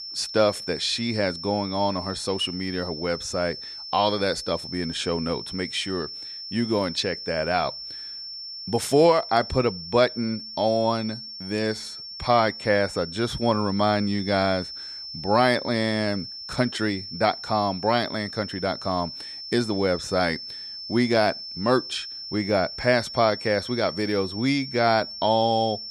stuff that she has going on on her social media, her website. All of that stuff will be in the show notes. Make sure you go and check that out. Before I put a button on this podcast, I just want to remind you guys BryantlandCountry.com, Bryantlandcountry.com is the website. We got merch, we got past podcasts, we got videos, we got all